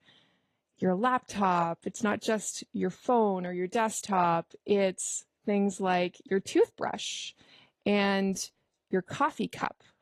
your laptop it's not just your phone or your desktop it's things like your toothbrush and your coffee cup.